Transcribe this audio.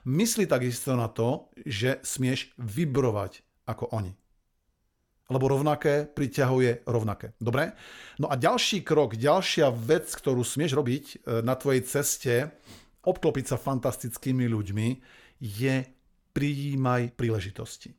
myslí takisto na to, že smieš vybrovať ako oni. Lebo rovnaké priťahuje rovnaké. Dobre? No a ďalší krok, ďalšia vec, ktorú smieš robiť na tvojej ceste, obklopiť sa fantastickými ľuďmi, je prijímaj príležitosti.